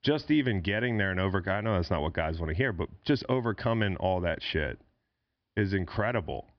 just even getting there and over I know that's not what guys want to hear, but just overcoming all that shit is incredible.